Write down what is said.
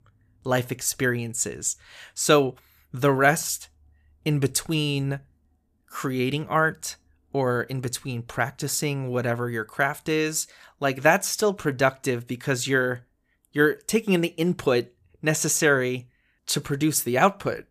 life experiences. So the rest in between creating art or in between practicing whatever your craft is like that's still productive because you're you're taking in the input necessary to produce the output.